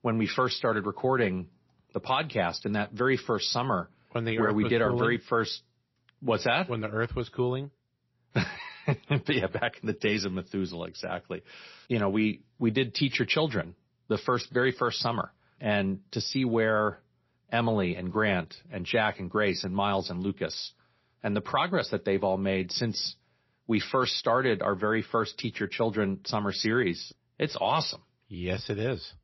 when we first started recording the podcast in that very first summer when the where we did our rolling. very first What's that? When the Earth was cooling. but yeah, back in the days of Methuselah, exactly. You know we we did teacher children the first very first summer, and to see where Emily and Grant and Jack and Grace and Miles and Lucas and the progress that they've all made since we first started our very first teacher children summer series, it's awesome. Yes, it is.